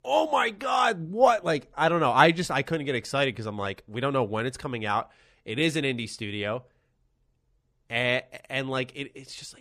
"Oh my god, what?" Like I don't know. I just I couldn't get excited because I'm like, we don't know when it's coming out. It is an indie studio. And, and like it, it's just